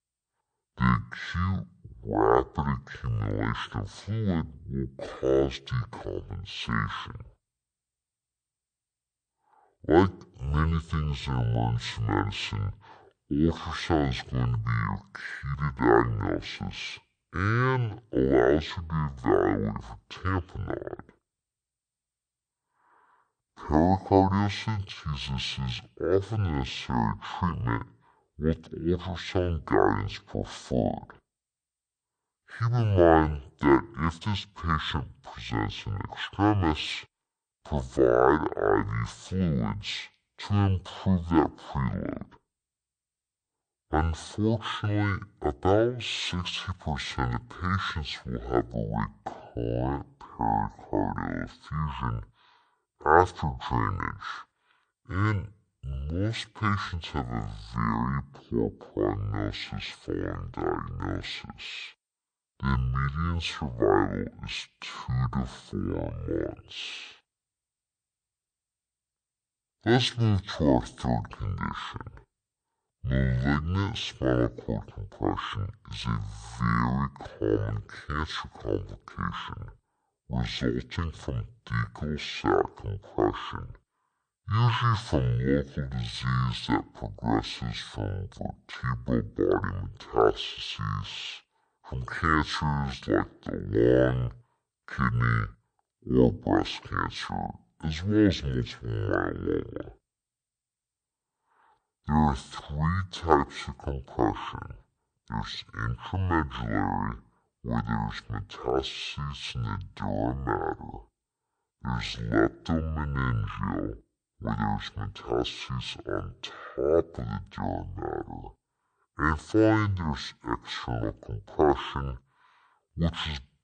The acute, rapid accumulation of fluid will cause decompensation. Like many things in emergency medicine, ultrasound is going to be your key to diagnosis and allows you to evaluate for tamponade. Pericardiocentesis is often the necessary treatment with ultrasound guidance preferred. Keep in mind that if this patient presents an extremis, provide IV fluids to improve that preload. Unfortunately, about 60% of patients will have a recurrent pericardial effusion after drainage, and most patients have a very poor prognosis following diagnosis. The median survival is 2 to 4 months. Let's move to our third condition. Malignant spinal cord compression is a very common cancer complication resulting from thecal sac compression, usually from local disease that progresses from vertebral body metastases from cancers like the lung, kidney, or breast cancer, as well as multiple myeloma. There are three types of compression. There's intramedullary, where there's metastases in the dura matter. There's leptomeningeal, where there's metastases on top of the dura matter, and finally, there's external compression. Which is